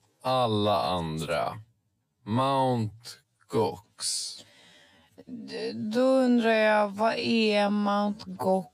alla andra. Mount Gox. Då undrar jag, vad är Mount